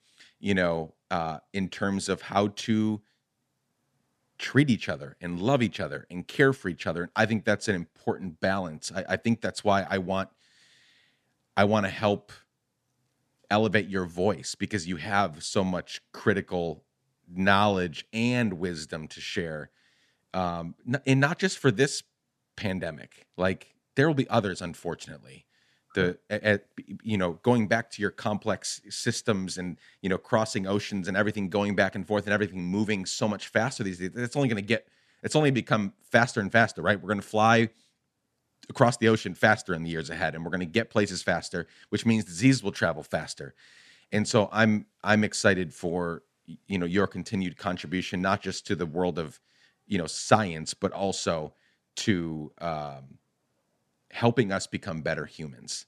you know uh, in terms of how to, treat each other and love each other and care for each other and I think that's an important balance. I, I think that's why I want I want to help elevate your voice because you have so much critical knowledge and wisdom to share um, and not just for this pandemic like there will be others unfortunately the at you know going back to your complex systems and you know crossing oceans and everything going back and forth and everything moving so much faster these days it's only going to get it's only become faster and faster right we're going to fly across the ocean faster in the years ahead and we're going to get places faster which means diseases will travel faster and so i'm i'm excited for you know your continued contribution not just to the world of you know science but also to um helping us become better humans